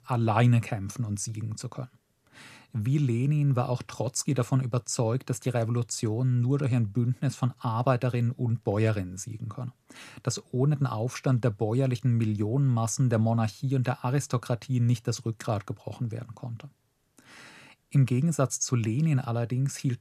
alleine kämpfen und siegen zu können. Wie Lenin war auch Trotzki davon überzeugt, dass die Revolution nur durch ein Bündnis von Arbeiterinnen und Bäuerinnen siegen könne, dass ohne den Aufstand der bäuerlichen Millionenmassen der Monarchie und der Aristokratie nicht das Rückgrat gebrochen werden konnte. Im Gegensatz zu Lenin allerdings hielt